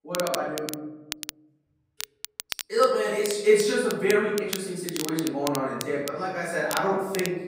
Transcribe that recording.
What up, my dude? Hey, look, man, it's it's just a very interesting situation going on in Tampa. And like I said, I don't think.